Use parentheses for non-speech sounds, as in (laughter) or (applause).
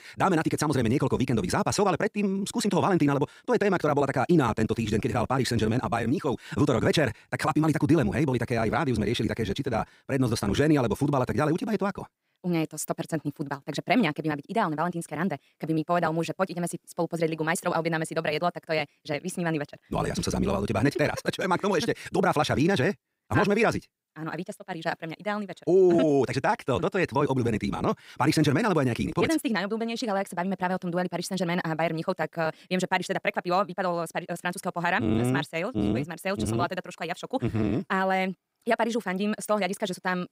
Dáme na tiket samozrejme niekoľko víkendových zápasov, ale predtým skúsim toho Valentína, lebo to je téma, ktorá bola taká iná tento týždeň, keď hral Paris Saint-Germain a Bayern Mníchov v útorok večer. Tak chlapi mali takú dilemu, hej, boli také aj v rádiu sme riešili také, že či teda prednosť dostanú ženy alebo futbal a tak ďalej. U teba je to ako? U mňa je to 100% futbal. Takže pre mňa, keby ma byť ideálne valentínske rande, keby mi povedal muž, že poď ideme si spolu pozrieť Ligu majstrov a objednáme si dobré jedlo, tak to je že vysnívaný večer. No ale ja som sa zamiloval do teba hneď teraz. (laughs) Čo je, má k tomu ešte dobrá fľaša vína, že? a, a... môžeme vyraziť. Áno, a víťazstvo Paríža a pre mňa ideálny večer. Uh, takže takto, toto je tvoj obľúbený tým, áno? Paris Saint-Germain alebo aj nejaký iný, povedz. Jeden z tých najobľúbenejších, ale ak sa bavíme práve o tom dueli Paris Saint-Germain a Bayern Mnichov, tak uh, viem, že Paríž teda prekvapivo, vypadol z, Pari- z francúzského pohára, z mm. Marseille, mm. Marseille, čo mm. som bola teda trošku aj ja v šoku, mm-hmm. ale... Ja Parížu fandím z toho hľadiska, že sú tam